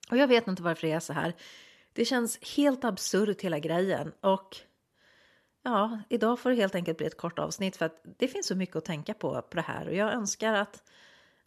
och Jag vet inte varför det är så här. Det känns helt absurt, hela grejen. och ja, Idag får det helt enkelt bli ett kort avsnitt, för att det finns så mycket att tänka på. på det här och Jag önskar att